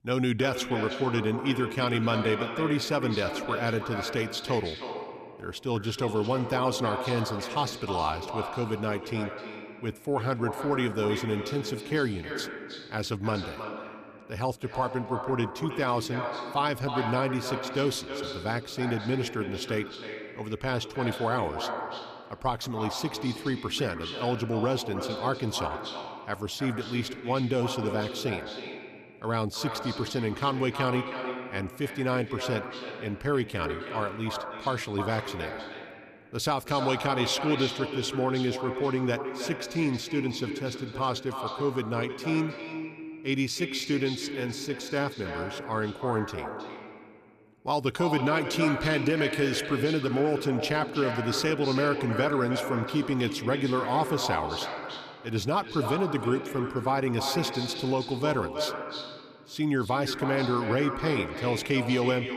No new deaths were recorded in either county Monday, but 37 deaths were added to the state's total. There are still just over 1,000 Arkansans hospitalized with COVID-19, with 440 of those in intensive care units as of Monday. The Health Department reported 2,000. 596 doses of the vaccine administered in the state over the past 24 hours. Approximately 63% of eligible residents in Arkansas have received at least one dose of the vaccine. Around 60% in Conway County and 59% in Perry County are at least partially vaccinated. The South Conway County School District this morning is reporting that 16 students have tested positive for COVID 19. 86 students and six staff members are in quarantine. While the COVID-19 pandemic has prevented the Morrilton chapter of the Disabled American Veterans from keeping its regular office hours, it has not prevented the group from providing assistance to local veterans. Senior Vice Commander Ray Payne tells KVOM,